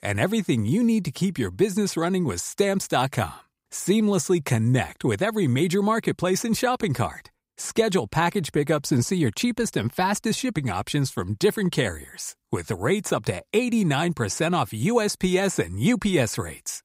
and everything you need to keep your business running with Stamps.com seamlessly connect with every major marketplace and shopping cart. Schedule package pickups and see your cheapest and fastest shipping options from different carriers. With rates up to 89% off USPS and UPS rates.